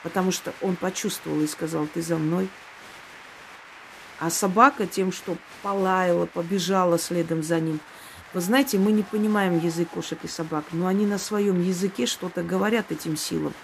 Потому что он почувствовал и сказал, ты за мной, а собака тем, что полаяла, побежала следом за ним. Вы знаете, мы не понимаем язык кошек и собак, но они на своем языке что-то говорят этим силам.